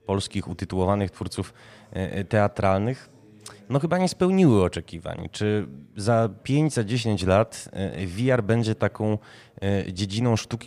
polskich utytułowanych twórców teatralnych, no chyba nie spełniły oczekiwań. Czy za 5-10 lat VR będzie taką dziedziną